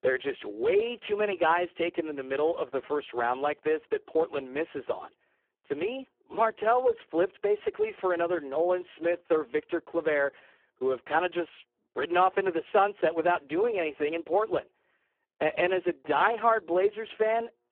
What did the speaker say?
There are just way too many guys taken in the middle of the first round like this that Portland misses on. To me, Martell was flipped basically for another Nolan Smith or Victor Claver, who have kind of just ridden off into the sunset without doing anything in Portland. And as a diehard Blazers fan,